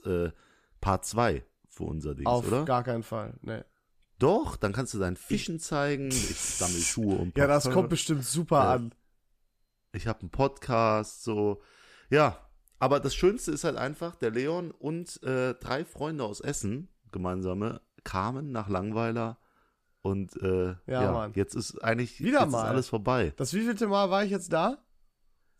äh, Part 2 für unser Ding, Auf oder? gar keinen Fall, nee. Doch, dann kannst du deinen Fischen zeigen. Pff, ich sammle Schuhe. Und ja, das Teile. kommt bestimmt super also, an. Ich habe einen Podcast, so. Ja, aber das Schönste ist halt einfach, der Leon und äh, drei Freunde aus Essen, gemeinsame, kamen nach Langweiler und äh, ja, ja, jetzt ist eigentlich Wieder jetzt mal. Ist alles vorbei. Das vielte Mal war ich jetzt da?